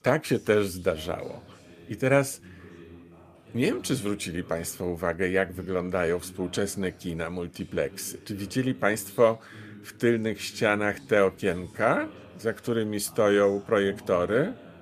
Tak się też zdarzało. I teraz nie wiem, czy zwrócili Państwo uwagę, jak wyglądają współczesne kina multiplexy. Czy widzieli Państwo w tylnych ścianach te okienka, za którymi stoją projektory?